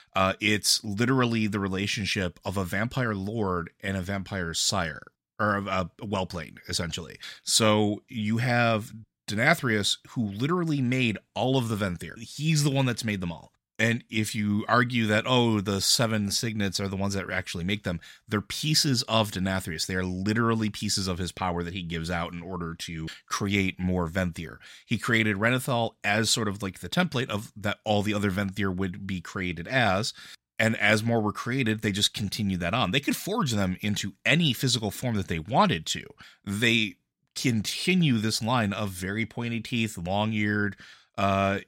it's literally the relationship of a vampire lord and a vampire sire or uh, well played, essentially. So you have Denathrius, who literally made all of the Venthyr. He's the one that's made them all. And if you argue that, oh, the seven signets are the ones that actually make them, they're pieces of Denathrius. They are literally pieces of his power that he gives out in order to create more Venthyr. He created Renathal as sort of like the template of that all the other Venthyr would be created as and as more were created they just continued that on they could forge them into any physical form that they wanted to they continue this line of very pointy teeth long-eared uh,